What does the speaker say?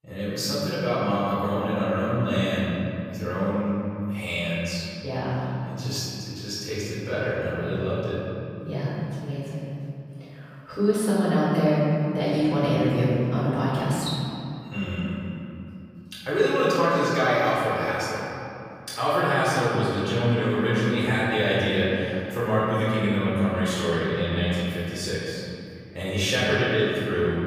And it was something about mama growing it on her own land with her own hands. Yeah. It just, it just tasted better and I really loved it. Yeah. It's amazing. Who is someone out there that you'd want to interview on a podcast? Hmm. I really want to talk to this guy, Alfred Hassler. Alfred Hassler was the gentleman who originally had the idea for Martin Luther King and the Montgomery story in 1956. And he shepherded it through,